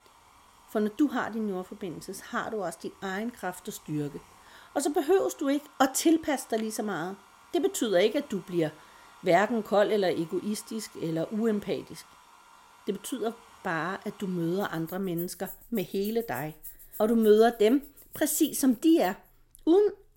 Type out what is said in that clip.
For når du har din jordforbindelse, så har du også din egen kraft og styrke. Og så behøver du ikke at tilpasse dig lige så meget. Det betyder ikke, at du bliver hverken kold eller egoistisk eller uempatisk. Det betyder bare, at du møder andre mennesker med hele dig. Og du møder dem præcis som de er, uden